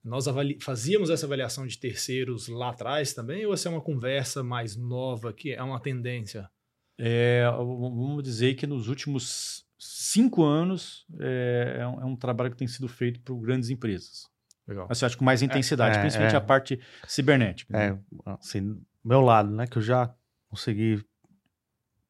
nós avali- fazíamos essa avaliação de terceiros lá atrás também? Ou essa é uma conversa mais nova, que é uma tendência? É, vamos dizer que nos últimos cinco anos é, é, um, é um trabalho que tem sido feito por grandes empresas. Legal. Eu acho que com mais intensidade, é, principalmente é, a parte cibernética. Né? É, assim, meu lado, né? Que eu já consegui